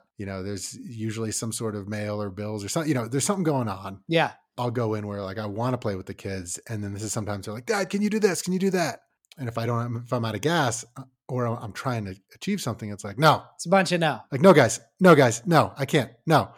you know there's usually some sort of mail or bills or something you know there's something going on yeah i'll go in where like i want to play with the kids and then this is sometimes they're like dad can you do this can you do that and if i don't if i'm out of gas or i'm trying to achieve something it's like no it's a bunch of no like no guys no guys no i can't no